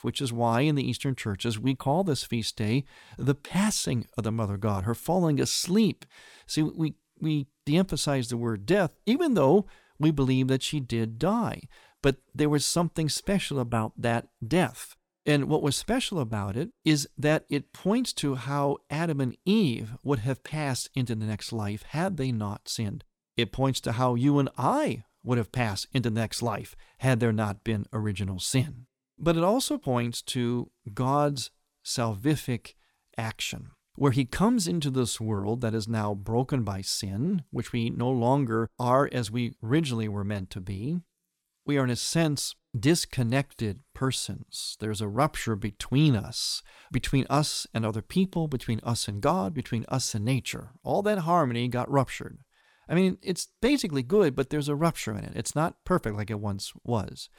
which is why in the Eastern churches we call this feast day the passing of the Mother of God, her falling asleep. See, we, we de emphasize the word death, even though we believe that she did die. But there was something special about that death. And what was special about it is that it points to how Adam and Eve would have passed into the next life had they not sinned. It points to how you and I would have passed into the next life had there not been original sin. But it also points to God's salvific action, where He comes into this world that is now broken by sin, which we no longer are as we originally were meant to be we are in a sense disconnected persons there's a rupture between us between us and other people between us and god between us and nature all that harmony got ruptured i mean it's basically good but there's a rupture in it it's not perfect like it once was